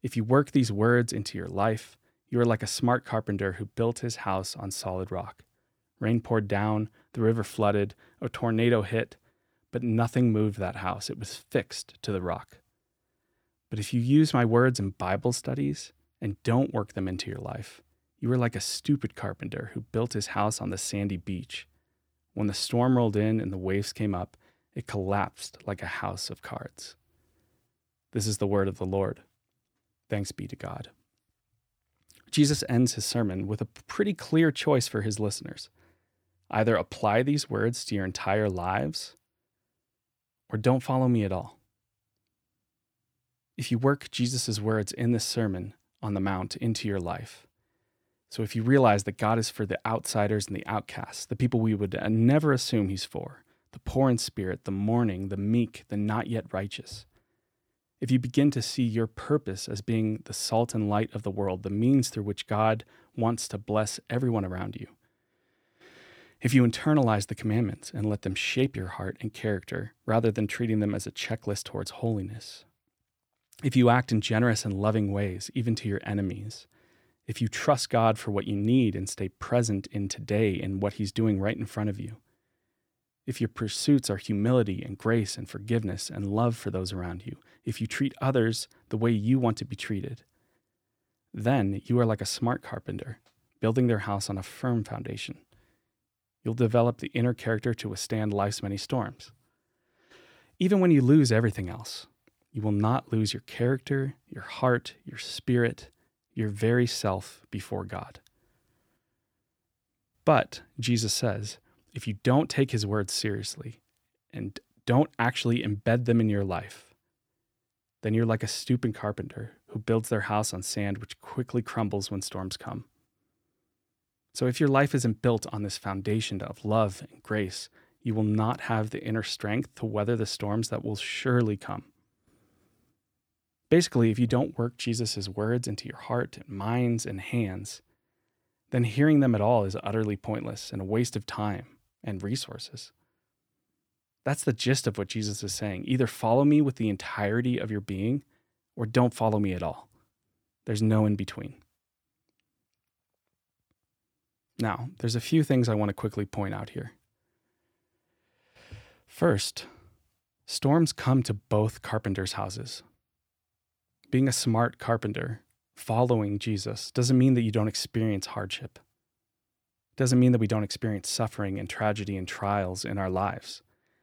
If you work these words into your life, you are like a smart carpenter who built his house on solid rock. Rain poured down, the river flooded, a tornado hit, but nothing moved that house. It was fixed to the rock. But if you use my words in Bible studies and don't work them into your life, you are like a stupid carpenter who built his house on the sandy beach. When the storm rolled in and the waves came up, it collapsed like a house of cards. This is the word of the Lord. Thanks be to God. Jesus ends his sermon with a pretty clear choice for his listeners either apply these words to your entire lives or don't follow me at all. If you work Jesus's words in this sermon on the mount into your life. So if you realize that God is for the outsiders and the outcasts, the people we would never assume he's for, the poor in spirit, the mourning, the meek, the not yet righteous. If you begin to see your purpose as being the salt and light of the world, the means through which God wants to bless everyone around you. If you internalize the commandments and let them shape your heart and character rather than treating them as a checklist towards holiness. If you act in generous and loving ways, even to your enemies. If you trust God for what you need and stay present in today and what He's doing right in front of you. If your pursuits are humility and grace and forgiveness and love for those around you. If you treat others the way you want to be treated. Then you are like a smart carpenter, building their house on a firm foundation. You'll develop the inner character to withstand life's many storms. Even when you lose everything else, you will not lose your character, your heart, your spirit, your very self before God. But, Jesus says, if you don't take his words seriously and don't actually embed them in your life, then you're like a stupid carpenter who builds their house on sand which quickly crumbles when storms come so if your life isn't built on this foundation of love and grace you will not have the inner strength to weather the storms that will surely come. basically if you don't work jesus' words into your heart and minds and hands then hearing them at all is utterly pointless and a waste of time and resources that's the gist of what jesus is saying either follow me with the entirety of your being or don't follow me at all there's no in between. Now, there's a few things I want to quickly point out here. First, storms come to both carpenters' houses. Being a smart carpenter, following Jesus, doesn't mean that you don't experience hardship. It doesn't mean that we don't experience suffering and tragedy and trials in our lives.